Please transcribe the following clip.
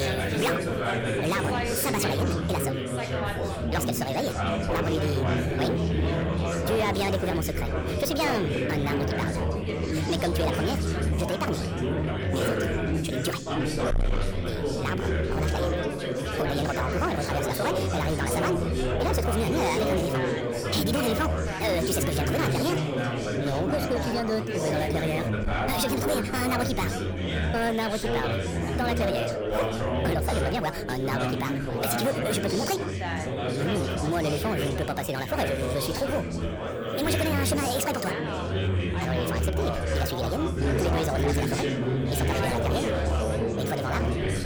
blanc. L'arbre s'abat sur la hyène et la somme. Lorsqu'elle se réveille, l'arbre lui dit, Oui, tu as bien découvert mon secret. Je suis bien un arbre qui parle. Mais comme tu es la première, je t'ai épargné. Mais les autres, je les tuerai. Et l'arbre relâche la hyène. Oh, La hyène repart en courant, elle retraverse la forêt, elle arrive dans la savane, et là elle se trouve nez à nez avec un éléphant. Eh, hey, dis donc, l'éléphant, euh, tu sais ce que je viens de trouver dans la clairière Non, qu'est-ce que tu viens de trouver dans la clairière euh, Je viens de trouver un, un arbre qui parle. Un arbre qui parle dans la clairière. Alors ça j'aimerais bien voir un arbre qui parle. Ben, si tu veux, je peux te le montrer. Mais non, moi, l'éléphant, je ne peux pas passer dans la forêt. Je, je, je suis trop gros. Mais moi, je connais un chemin exprès pour toi. Alors, l'éléphant a accepté. Il a suivi la hyène. Tous les deux, ils ont retraversé la forêt. Ils sont arrivés dans la clairière. Et une fois devant l'arbre,